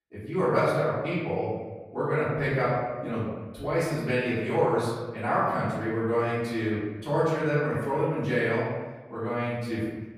if you arrest our people, we're going to pick up. You know, twice as many of yours in our country. We're going to torture them, or throw them in jail. We're going to